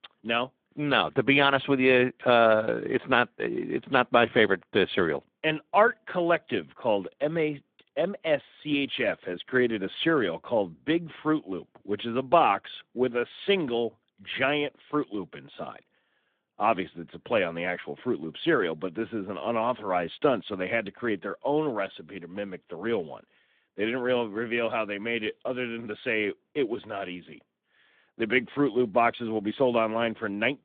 no no to be honest with you uh it's not it's not my favorite uh, cereal an art collective called ma MSCHF has created a cereal called Big Fruit Loop, which is a box with a single giant Fruit Loop inside. Obviously, it's a play on the actual Fruit Loop cereal, but this is an unauthorized stunt, so they had to create their own recipe to mimic the real one. They didn't really reveal how they made it other than to say it was not easy. The Big Fruit Loop boxes will be sold online for